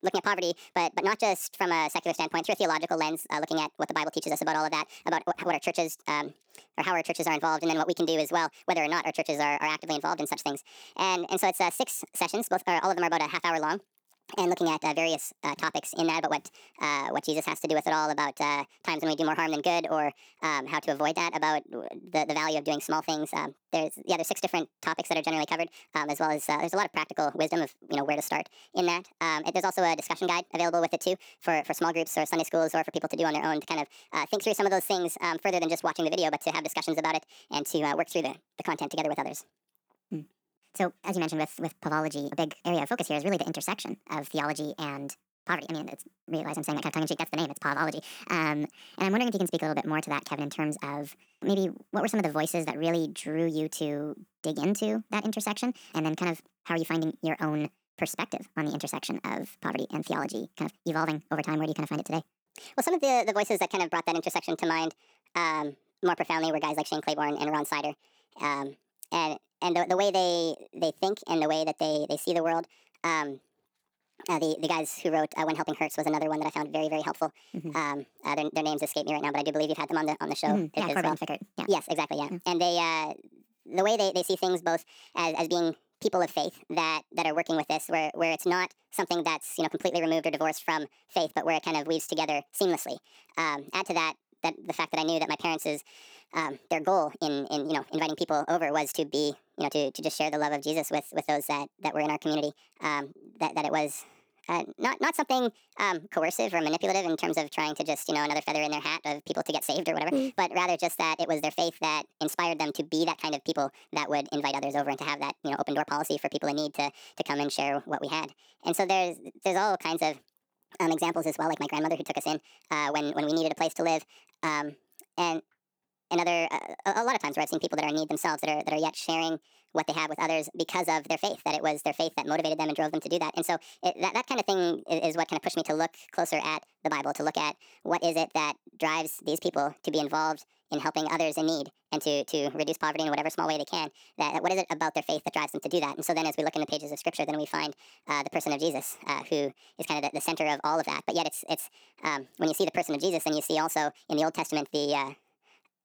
looking at poverty but but not just from a secular standpoint through a theological lens uh, looking at what the bible teaches us about all of that about what our churches um, or how our churches are involved, and then what we can do as well, whether or not our churches are are actively involved in such things, and and so it's uh, six sessions. Both are all of them are about a half hour long, and looking at uh, various uh, topics in that about what uh, what Jesus has to do with it all, about uh, times when we do more harm than good, or um, how to avoid that, about the the value of doing small things. Um, there's yeah, there's six different. Topics that are generally covered, um, as well as uh, there's a lot of practical wisdom of you know where to start in that. Um, it, there's also a discussion guide available with it too for for small groups or Sunday schools or for people to do on their own to kind of uh, think through some of those things um, further than just watching the video, but to have discussions about it and to uh, work through the the content together with others. Mm. So, as you mentioned with with Pavology, a big area of focus here is really the intersection of theology and poverty. I mean, it's realize I'm saying that kind of tongue- in cheek. that's the name. it's Pavology. Um, and I'm wondering if you can speak a little bit more to that, Kevin, in terms of maybe what were some of the voices that really drew you to dig into that intersection? and then kind of how are you finding your own, Perspective on the intersection of poverty and theology, kind of evolving over time. Where do you kind of find it today? Well, some of the the voices that kind of brought that intersection to mind um, more profoundly were guys like Shane Claiborne and Ron Sider, um, and and the the way they they think and the way that they they see the world. Um, uh, the, the guys who wrote uh, "When Helping Hurts" was another one that I found very very helpful. Mm-hmm. Um, uh, their, their names escape me right now, but I do believe you've had them on the on the show. Mm-hmm. Yeah, as, as Corbin well. and Fickert. Yeah. yes, exactly. Yeah, yeah. and they, uh, the way they, they see things both as, as being people of faith that, that are working with this, where, where it's not something that's you know, completely removed or divorced from faith, but where it kind of weaves together seamlessly. Um, add to that that the fact that i knew that my parents um, their goal in in you know inviting people over was to be you know to to just share the love of jesus with with those that that were in our community um, that that it was uh, not not something um coercive or manipulative in terms of trying to just you know another feather in their hat of people to get saved or whatever mm-hmm. but rather just that it was their faith that inspired them to be that kind of people that would invite others over and to have that you know open door policy for people in need to to come and share what we had and so there's there's all kinds of um, examples as well like my grandmother who took us in uh, when when we needed a place to live um, and another uh, a, a lot of times where I've seen people that are in need themselves that are that are yet sharing, what they have with others because of their faith that it was their faith that motivated them and drove them to do that and so it, that that kind of thing is, is what kind of pushed me to look closer at the bible to look at what is it that drives these people to be involved in helping others in need and to to reduce poverty in whatever small way they can that, that what is it about their faith that drives them to do that and so then as we look in the pages of scripture then we find uh, the person of Jesus, uh, who is kind of the the center of all of that, but yet it's it's um, when you see the person of Jesus, then you see also in the Old Testament the uh,